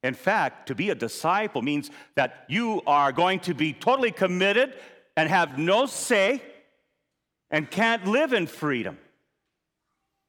In fact, to be a disciple means that you are going to be totally committed and have no say and can't live in freedom.